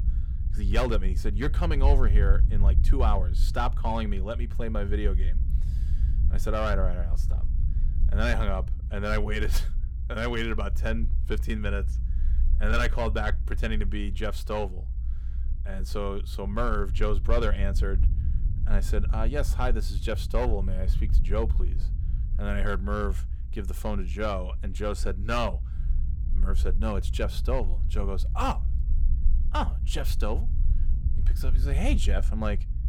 because he yelled at me. He said, "You're coming over here in like two hours. Stop calling me. Let me play my video game." i said, all right, all right, all right, i'll stop. and then i hung up. and then i waited. and i waited about 10, 15 minutes. and then i called back, pretending to be jeff stovell. and so so merv, joe's brother, answered. and i said, uh, yes, hi, this is jeff stovell. may i speak to joe, please? and then i heard merv give the phone to joe. and joe said, no. And merv said, no, it's jeff stovell. and joe goes, oh. oh, jeff stovell. he picks up. he's like, hey, jeff. i'm like,